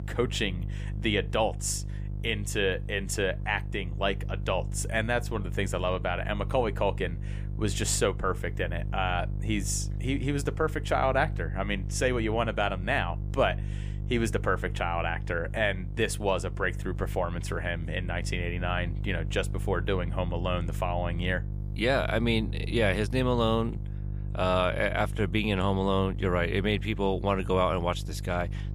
coaching the adults into into acting like adults and that's one of the things i love about it and macaulay culkin was just so perfect in it uh, he's he, he was the perfect child actor i mean say what you want about him now but he was the perfect child actor and this was a breakthrough performance for him in 1989 you know just before doing home alone the following year yeah i mean yeah his name alone uh, after being in home alone you're right it made people want to go out and watch this guy